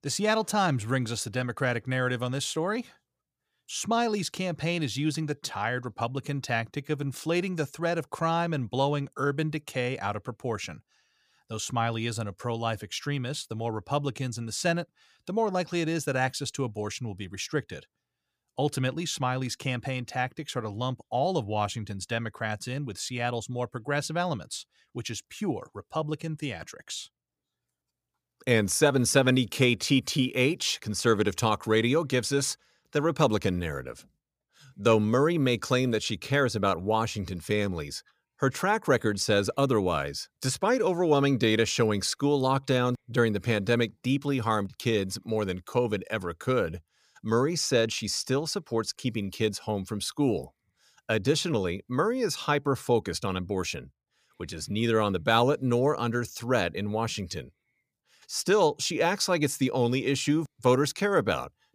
The Seattle Times brings us the Democratic narrative on this story. Smiley's campaign is using the tired Republican tactic of inflating the threat of crime and blowing urban decay out of proportion. Though Smiley isn't a pro life extremist, the more Republicans in the Senate, the more likely it is that access to abortion will be restricted. Ultimately, Smiley's campaign tactics are to lump all of Washington's Democrats in with Seattle's more progressive elements, which is pure Republican theatrics. And 770KTTH, conservative talk radio, gives us the republican narrative though murray may claim that she cares about washington families her track record says otherwise despite overwhelming data showing school lockdowns during the pandemic deeply harmed kids more than covid ever could murray said she still supports keeping kids home from school additionally murray is hyper focused on abortion which is neither on the ballot nor under threat in washington still she acts like it's the only issue voters care about